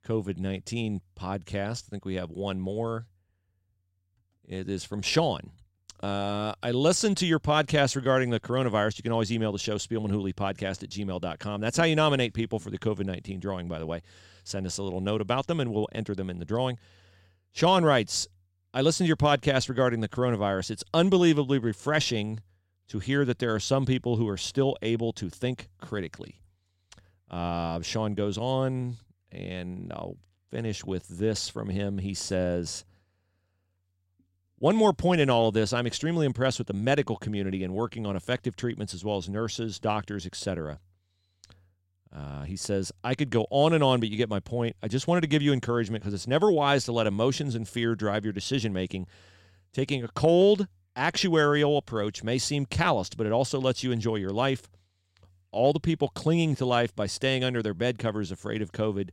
covid-19 podcast i think we have one more it is from sean uh, i listened to your podcast regarding the coronavirus you can always email the show podcast at gmail.com that's how you nominate people for the covid-19 drawing by the way send us a little note about them and we'll enter them in the drawing sean writes i listened to your podcast regarding the coronavirus it's unbelievably refreshing to hear that there are some people who are still able to think critically uh, Sean goes on, and I'll finish with this from him. He says, One more point in all of this. I'm extremely impressed with the medical community and working on effective treatments, as well as nurses, doctors, etc." cetera. Uh, he says, I could go on and on, but you get my point. I just wanted to give you encouragement because it's never wise to let emotions and fear drive your decision making. Taking a cold, actuarial approach may seem calloused, but it also lets you enjoy your life. All the people clinging to life by staying under their bed covers, afraid of COVID,